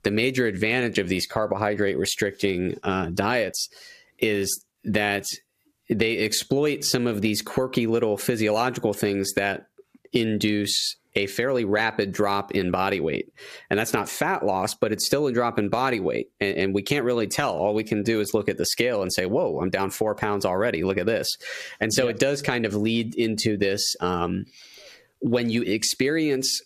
The major advantage of these carbohydrate restricting uh, diets is that they exploit some of these quirky little physiological things that induce a fairly rapid drop in body weight. And that's not fat loss, but it's still a drop in body weight. And, and we can't really tell. All we can do is look at the scale and say, whoa, I'm down four pounds already. Look at this. And so yeah. it does kind of lead into this um, when you experience.